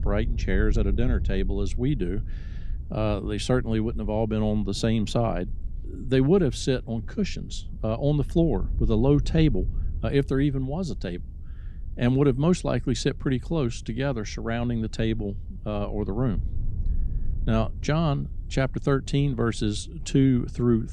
in chairs at a dinner table as we do. Uh, they certainly wouldn't have all been on the same side. They would have sat on cushions uh, on the floor with a low table, uh, if there even was a table. And would have most likely sit pretty close together surrounding the table uh, or the room. Now, John chapter 13, verses 2 through